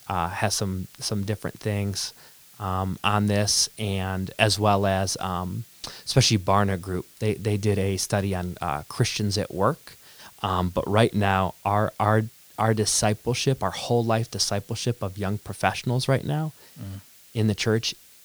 uh, has some, some different things um, on this, and as well as, um, especially, Barna Group. They, they did a study on uh, Christians at work. Um, but right now, our, our, our discipleship, our whole life discipleship of young professionals right now mm. in the church,